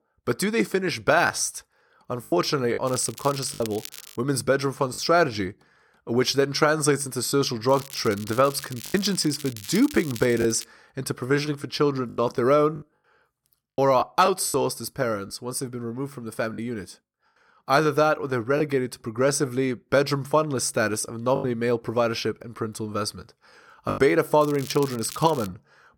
But do they finish best? Unfortunately, on a subconscious level, women's bedroom fund strategy which then translates into social drug trend develops contingencies for duping betas into provisioning for children not their own, or are outsourced as parents once they've been removed from the family unit. Either that or they're relegated to progressively bedroom fundless status of nominally male providership and parental investment. A beta fathering children is common,